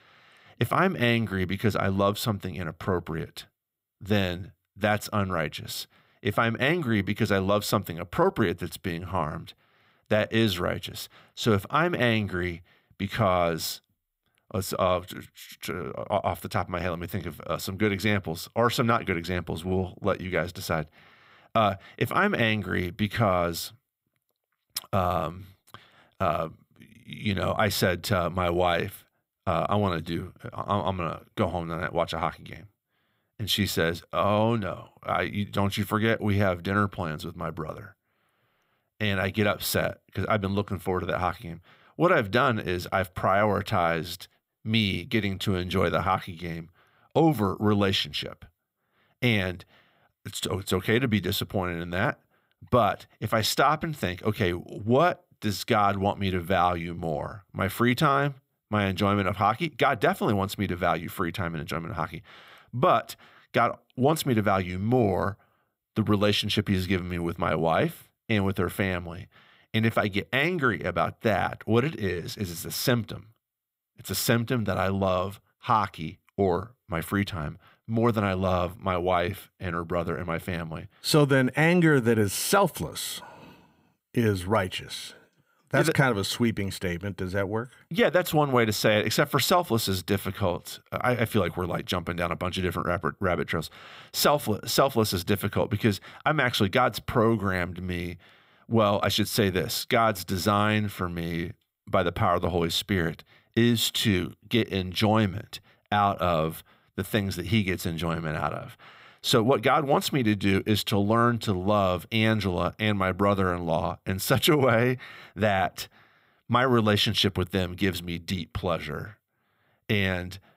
If I'm angry because I love something inappropriate, then that's unrighteous. If I'm angry because I love something appropriate that's being harmed, that is righteous. So if I'm angry because, uh, off the top of my head, let me think of uh, some good examples or some not good examples. We'll let you guys decide. Uh, if I'm angry because um, uh, you know, I said to my wife, uh, I want to do, I'm, I'm going to go home tonight, and watch a hockey game. And she says, oh no, I, you, don't you forget we have dinner plans with my brother. And I get upset because I've been looking forward to that hockey game. What I've done is I've prioritized me getting to enjoy the hockey game over relationship. And it's, it's okay to be disappointed in that. But if I stop and think, okay, what does God want me to value more? My free time, my enjoyment of hockey? God definitely wants me to value free time and enjoyment of hockey. But God wants me to value more the relationship he has given me with my wife and with her family. And if I get angry about that, what it is is it's a symptom. It's a symptom that I love hockey or my free time. More than I love my wife and her brother and my family. So then, anger that is selfless is righteous. That's yeah, kind of a sweeping statement. Does that work? Yeah, that's one way to say it, except for selfless is difficult. I, I feel like we're like jumping down a bunch of different rabbit, rabbit trails. Selfless, selfless is difficult because I'm actually, God's programmed me. Well, I should say this God's design for me by the power of the Holy Spirit is to get enjoyment out of. The things that he gets enjoyment out of. So, what God wants me to do is to learn to love Angela and my brother in law in such a way that my relationship with them gives me deep pleasure. And